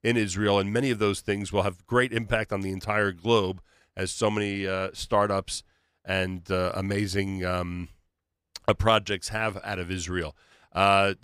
In Israel, and many of those things will have great impact on the entire globe, as so many uh, startups and uh, amazing um, uh, projects have out of Israel.